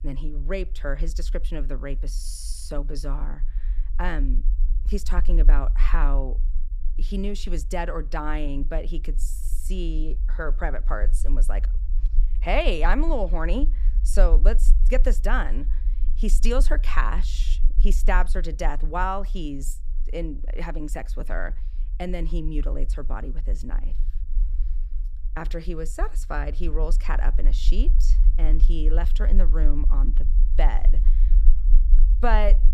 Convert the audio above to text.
then he raped her. His description of the rape is so bizarre. Um, he's talking about how he knew she was dead or dying but he could see her private parts and was like hey i'm a little horny so let's get this done he steals her cash he stabs her to death while he's in having sex with her and then he mutilates her body with his knife after he was satisfied he rolls kat up in a sheet and he left her in the room on the bed but